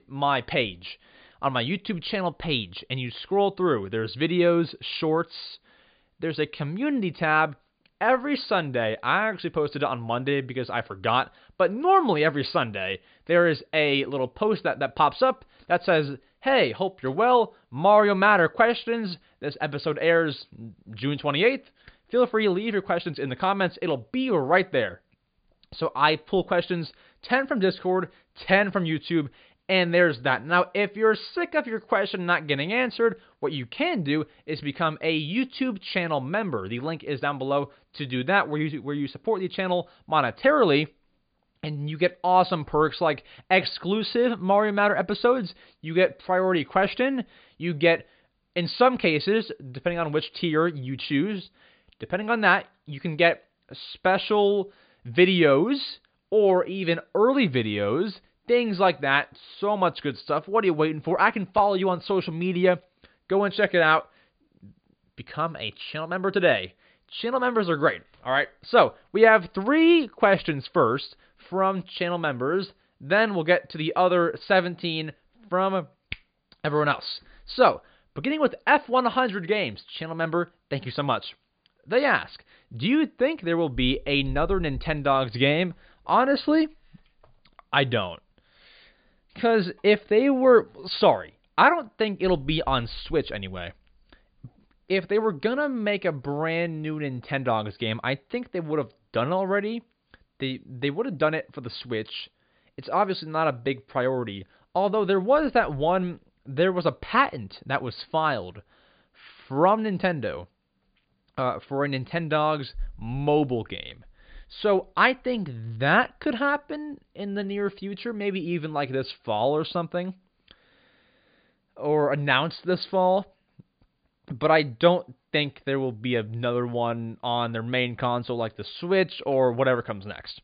my page on my YouTube channel page and you scroll through, there's videos, shorts, there's a community tab. Every Sunday, I actually posted it on Monday because I forgot, but normally every Sunday there is a little post that that pops up that says Hey, hope you're well. Mario Matter questions. This episode airs June 28th. Feel free to leave your questions in the comments. It'll be right there. So I pull questions, 10 from Discord, 10 from YouTube, and there's that. Now, if you're sick of your question not getting answered, what you can do is become a YouTube channel member. The link is down below to do that where you where you support the channel monetarily and you get awesome perks like exclusive mario matter episodes you get priority question you get in some cases depending on which tier you choose depending on that you can get special videos or even early videos things like that so much good stuff what are you waiting for i can follow you on social media go and check it out become a channel member today channel members are great all right so we have three questions first from channel members, then we'll get to the other 17 from everyone else. So, beginning with F100 Games, channel member, thank you so much. They ask, Do you think there will be another Nintendogs game? Honestly, I don't. Because if they were, sorry, I don't think it'll be on Switch anyway. If they were gonna make a brand new Nintendogs game, I think they would have done it already. They, they would have done it for the Switch. It's obviously not a big priority. Although, there was that one, there was a patent that was filed from Nintendo uh, for a Nintendog's mobile game. So, I think that could happen in the near future. Maybe even like this fall or something. Or announced this fall. But I don't think there will be another one on their main console like the Switch or whatever comes next.